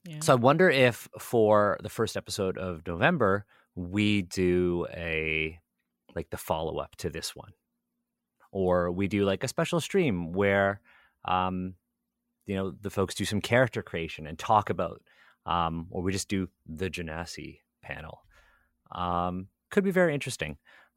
yeah. so i wonder if for the first episode of november we do a like the follow-up to this one or we do like a special stream where um, you know the folks do some character creation and talk about um, or we just do the genasi panel um, could be very interesting.